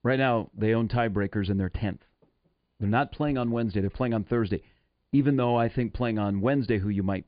Right now, they own tiebreakers and they're 10th. They're not playing on Wednesday. They're playing on Thursday. Even though I think playing on Wednesday, who you might